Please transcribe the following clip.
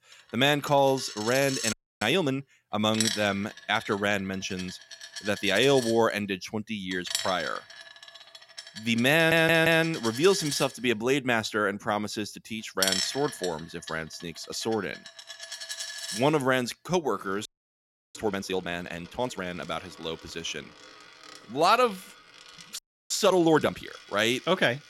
The man calls Rand and Ailman among them. After Rand mentions that the Aiel War ended twenty years prior, the man reveals himself to be a blade master and promises to teach Rand sword forms if Rand sneaks a sword in. One of Rand's coworkers torments the old man and taunts Rand about his low position. A lot of subtle lore dump here right okay